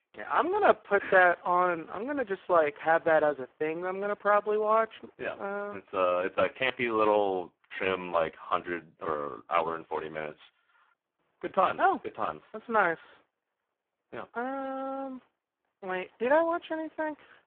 Yeah, I'm gonna put that on. I'm gonna just like have that as a thing. That I'm gonna probably watch. Yeah, uh, it's a it's a campy little trim like hundred or hour and forty minutes. Good times. Oh, good times. That's nice. Yeah. Um, wait, did I watch anything?